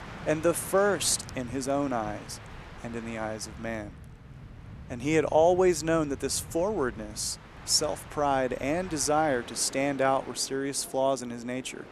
and the first in his own eyes and in the eyes of man. And he had always known that this forwardness, self pride, and desire to stand out were serious flaws in his nature.